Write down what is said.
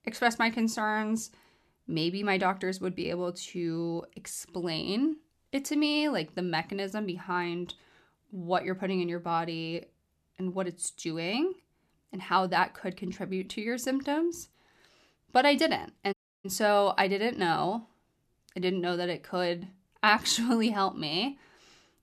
expressed my concerns, maybe my doctors would be able to explain it to me like the mechanism behind what you're putting in your body and what it's doing and how that could contribute to your symptoms. But I didn't. And so I didn't know, I didn't know that it could actually helped me